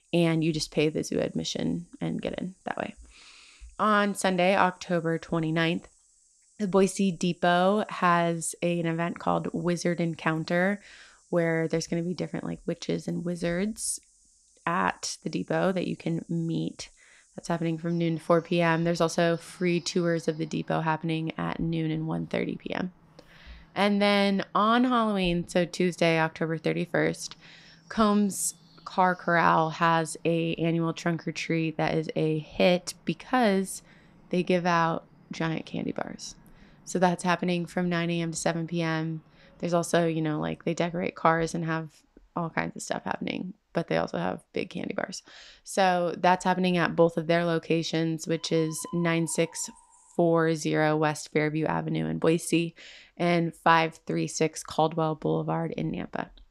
And you just pay the zoo admission and get in that way. On Sunday, October 29th, the Boise Depot has a, an event called Wizard Encounter, where there's going to be different like witches and wizards at the depot that you can meet. That's happening from noon to 4 p.m. There's also free tours of the depot happening at noon and 1:30 p.m and then on halloween so tuesday october 31st combs car corral has a annual trunk or treat that is a hit because they give out giant candy bars so that's happening from 9 a.m to 7 p.m there's also you know like they decorate cars and have all kinds of stuff happening but they also have big candy bars so that's happening at both of their locations which is 964 40 West Fairview Avenue in Boise and 536 Caldwell Boulevard in Nampa.